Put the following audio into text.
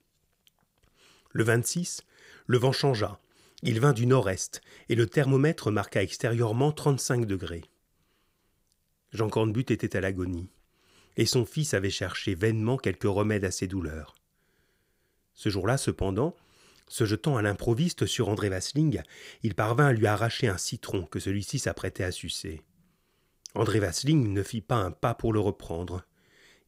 Le 26, le vent changea, il vint du nord-est et le thermomètre marqua extérieurement 35 degrés. Jean Cornbut était à l'agonie, et son fils avait cherché vainement quelque remède à ses douleurs. Ce jour-là, cependant, se jetant à l'improviste sur André Vassling, il parvint à lui arracher un citron que celui-ci s'apprêtait à sucer. André Vassling ne fit pas un pas pour le reprendre.